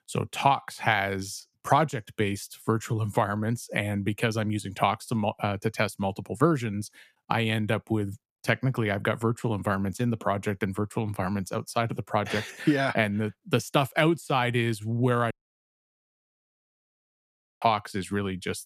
so talks has project based virtual environments and because i'm using talks to, uh, to test multiple versions i end up with technically i've got virtual environments in the project and virtual environments outside of the project yeah and the, the stuff outside is where talks is really just